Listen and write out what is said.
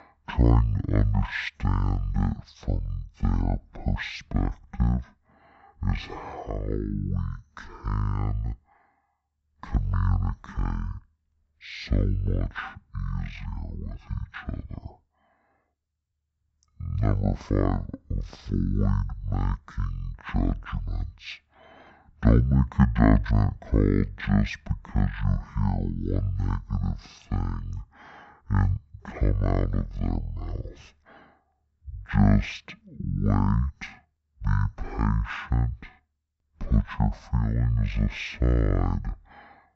trying to understand it from their perspective is how we can communicate so much easier with each other number 5 avoid making judgments don't make a judgment call just because you hear one negative thing in, come out of their mouth just wait, be patient, put your feelings aside,